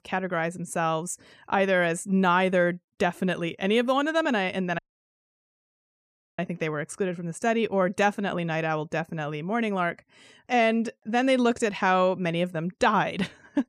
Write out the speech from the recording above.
categorize themselves either as neither. Definitely, any of the one of them, and I, and then I think they were excluded from the study, or definitely night owl, definitely morning lark, and then they looked at how many of them died